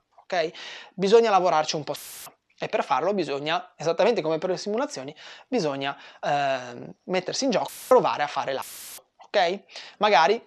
Okay? Bisogna lavorarci un po' e per farlo bisogna, esattamente come per le simulazioni, bisogna eh, mettersi in gioco provare a fare l'angelo. Okay? Magari